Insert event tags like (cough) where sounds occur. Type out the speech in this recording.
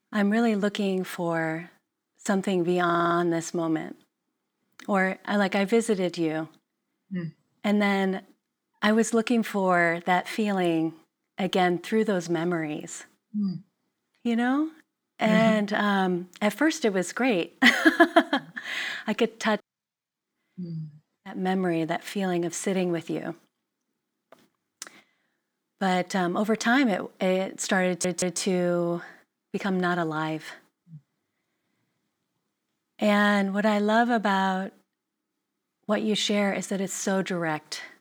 I'm really looking for something beyond this moment, or I, like I visited you, mm. and then. I was looking for that feeling again through those memories, mm. you know? And mm-hmm. um, at first it was great. (laughs) I could touch mm. that memory, that feeling of sitting with you. But um, over time it, it started to become not alive. And what I love about what you share is that it's so direct. Mm.